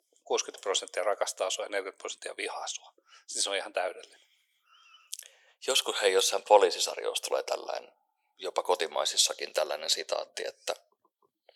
60 prosenttia rakastaa sinua ja 40 prosenttia vihaa se siis on ihan täydellinen. Joskus hei, jossain tulee tällainen jopa kotimaisissakin tällainen sitaatti, että